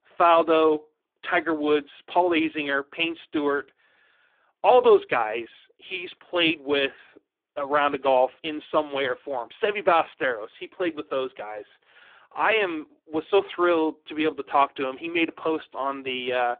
Faldo, Tiger Woods, Paul Azinger, Payne Stewart. All those guys he's played with around a golf in some way or form. Sevi Basteros, he played with those guys. I am was so thrilled to be able to talk to him. He made a post on the. Uh,